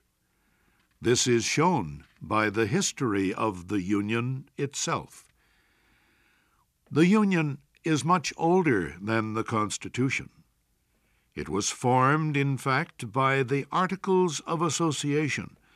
This is shown by the history of the Union itself. The Union is much older than the Constitution. It was formed, in fact, by the Articles of Association